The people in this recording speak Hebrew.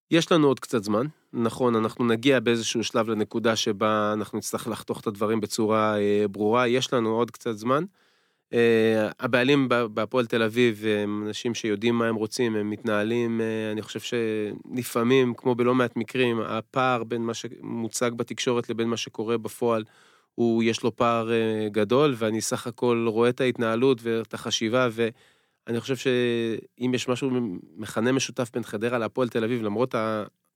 יש לנו עוד קצת זמן נכון אנחנו נגיע באיזשהו שלב לנקודה שבה אנחנו נצטרך לחתוך את הדברים בצורה ברורה יש לנו עוד קצת זמן. Uh, הבעלים בהפועל תל אביב הם אנשים שיודעים מה הם רוצים, הם מתנהלים, uh, אני חושב שלפעמים, כמו בלא מעט מקרים, הפער בין מה שמוצג בתקשורת לבין מה שקורה בפועל, הוא, יש לו פער uh, גדול, ואני סך הכל רואה את ההתנהלות ואת החשיבה, ואני חושב שאם יש משהו, מכנה משותף בין חדרה להפועל תל אביב, למרות ה...